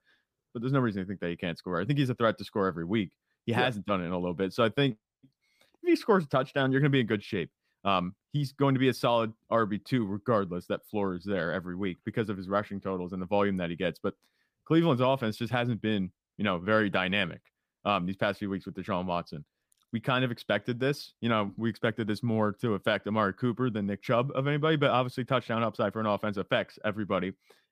but there's no reason to think that he can't score. I think he's a threat to score every week. He yeah. hasn't done it in a little bit, so I think if he scores a touchdown, you're going to be in good shape. Um, He's going to be a solid RB2 regardless that floor is there every week because of his rushing totals and the volume that he gets, but Cleveland's offense just hasn't been, you know, very dynamic um, these past few weeks with Deshaun Watson. We kind of expected this, you know, we expected this more to affect Amari Cooper than Nick Chubb of anybody, but obviously, touchdown upside for an offense affects everybody.